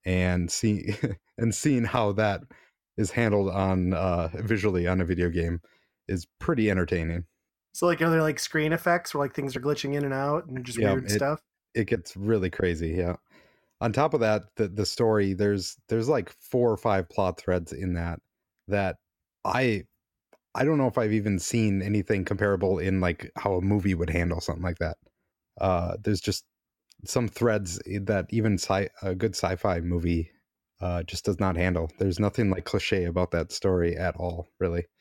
and seeing and seeing how that is handled on uh visually on a video game is pretty entertaining so like you know are there like screen effects where like things are glitching in and out and just yep, weird it, stuff it gets really crazy yeah on top of that the the story there's there's like four or five plot threads in that that i i don't know if i've even seen anything comparable in like how a movie would handle something like that uh there's just some threads that even sci- a good sci-fi movie uh, just does not handle. There's nothing like cliche about that story at all, really.